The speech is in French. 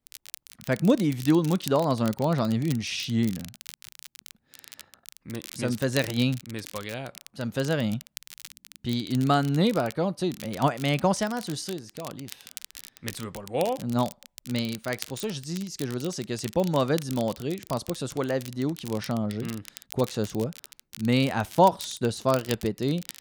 Fait que moi des vidéos de moi qui dors dans un coin, j'en ai vu une chier là. Mais, Ça mais, me faisait rien. Mais c'est pas grave. Ça me faisait rien. Puis, une monnaie, par contre, tu sais, mais, mais inconsciemment, tu le sais, Mais tu veux pas le voir? Non. Mais, fait que c'est pour ça que je dis, ce que je veux dire, c'est que c'est pas mauvais d'y montrer. Je pense pas que ce soit la vidéo qui va changer, mm. quoi que ce soit. Mais, à force de se faire répéter,